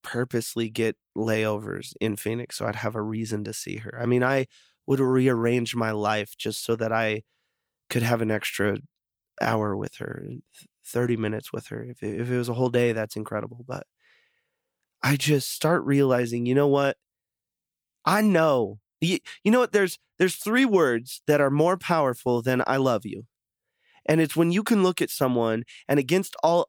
purposely get layovers in Phoenix so I'd have a reason to see her. I mean, I would rearrange my life just so that I could have an extra hour with her. 30 minutes with her if it was a whole day that's incredible but i just start realizing you know what i know you know what there's there's three words that are more powerful than i love you and it's when you can look at someone and against all